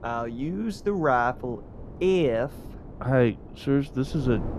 I'll use the rifle if. Hey, sirs, this is a